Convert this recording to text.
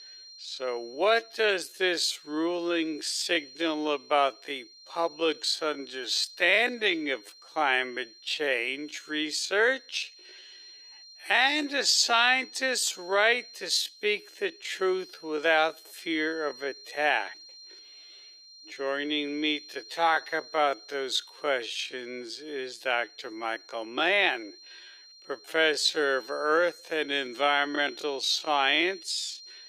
So, what does this ruling signal about the public's understanding of climate change research and a scientist's right to speak the truth without fear of attack? Joining me to talk about those questions is Dr. Michael Mann, professor of Earth and Environmental Science